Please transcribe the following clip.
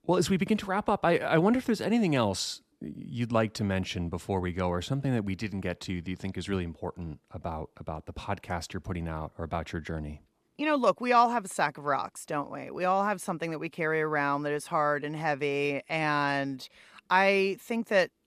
well as we begin to wrap up I, I wonder if there's anything else you'd like to mention before we go or something that we didn't get to that you think is really important about about the podcast you're putting out or about your journey you know look we all have a sack of rocks don't we we all have something that we carry around that is hard and heavy and I think that